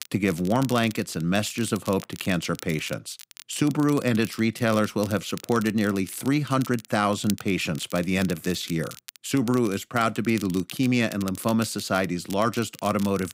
to give warm blankets and messages of hope to cancer patients. Subaru and its retailers will have supported nearly three hundred thousand patients by the end of this year. Subaru is proud to be the Leukemia and Lymphoma Society's largest